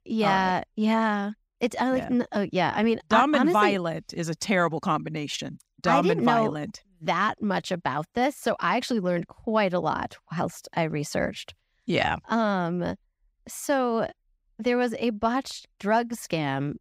yeah right. yeah it's I like yeah. oh yeah i mean dumb I, honestly, and violent is a terrible combination dumb I didn't and violent know that much about this so i actually learned quite a lot whilst i researched yeah um so there was a botched drug scam